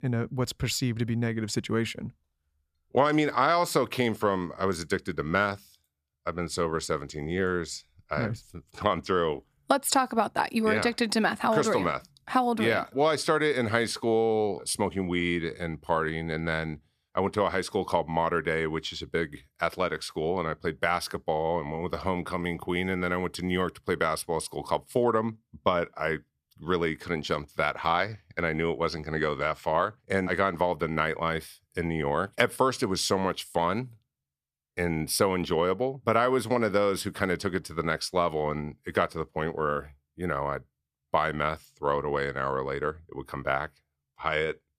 in a, what's perceived to be negative situation? Well, I mean, I also came from I was addicted to meth. I've been sober 17 years. I've gone hmm. through. Let's talk about that. You were yeah. addicted to meth. How Crystal old were you? Crystal meth. How old were yeah. you? Yeah. Well, I started in high school smoking weed and partying. And then I went to a high school called Modern Day, which is a big athletic school. And I played basketball and went with the homecoming queen. And then I went to New York to play basketball at a school called Fordham. But I really couldn't jump that high. And I knew it wasn't going to go that far. And I got involved in nightlife in New York. At first, it was so much fun and so enjoyable but i was one of those who kind of took it to the next level and it got to the point where you know i'd buy meth throw it away an hour later it would come back buy it